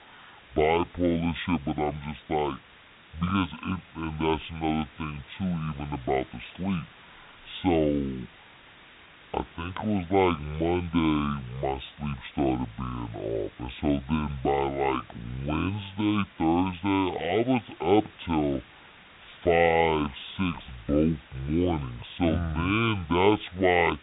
bipolar shit, but I'm just like, because it, and that's another thing too, even about the sleep. So, I think it was like Monday, my sleep started being off, and so then by like Wednesday, Thursday, I was up till five, six both mornings. So mm. then that's why,